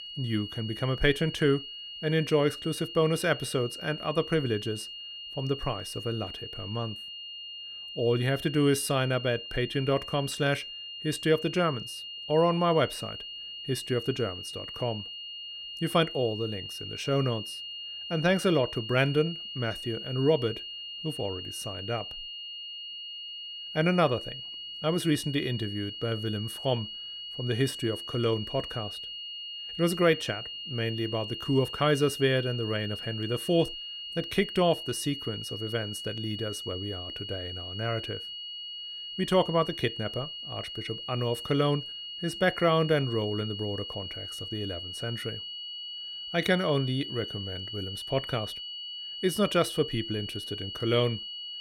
and you can become a patron too and enjoy exclusive bonus episodes and other privileges from the price of a latte per month. All you have to do is sign up at patreon.com/slash historyofthegermans or on my website historyofthegermans.com. You find all the links in the show notes. And thanks a lot to Brandon, Matthew, and Robert who've already signed up. And another thing: I was recently interviewed by Willem Fromm from the History of Cologne podcast. It was a great chat, mainly about the coup of Kaiserswerth and the reign of Henry IV, that kicked off the sequence of events that lead us where we are today in our narrative we talk about the kidnapper archbishop anno of cologne his background and role in the broader context of the eleventh century. i can only recommend willems podcast it's not just for people interested in cologne